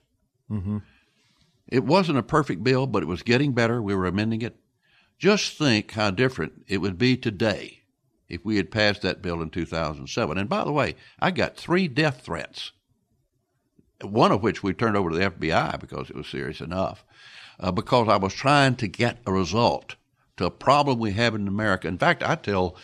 Mm -hmm. It wasn't a perfect bill, but it was getting better. We were amending it. Just think how different it would be today if we had passed that bill in 2007. And by the way, I got three death threats, one of which we turned over to the FBI because it was serious enough. Uh, because I was trying to get a result to a problem we have in America. In fact, I tell